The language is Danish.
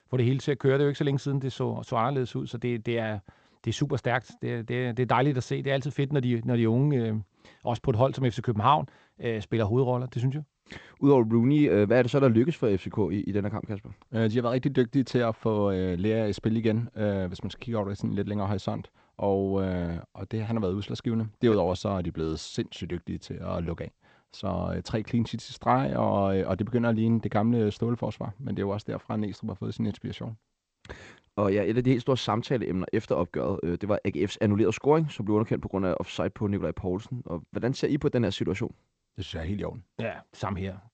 få det hele til at køre. Det er jo ikke så længe siden, det så, så anderledes ud, så det, det, er, det er super stærkt. Det, det, det er dejligt at se. Det er altid fedt, når de, når de unge... Uh, også på et hold som FC København øh, spiller hovedroller, det synes jeg. Udover Rooney, øh, hvad er det så, der lykkes for FCK i, i denne kamp, Kasper? Æ, de har været rigtig dygtige til at få øh, lære i spil igen, øh, hvis man skal kigge over det sådan lidt længere horisont. Og, øh, og det, han har været udslagsgivende. Derudover så er de blevet sindssygt dygtige til at lukke af. Så øh, tre clean sheets i streg, og, øh, og det begynder at ligne det gamle stålforsvar. Forsvar. Men det er jo også derfra, at Næstrup har fået sin inspiration. Og ja, et af de helt store samtaleemner efter opgøret, det var AGF's annullerede scoring, som blev underkendt på grund af offside på Nikolaj Poulsen. Og hvordan ser I på den her situation? Det ser jeg helt i ovnen. Ja, samme her.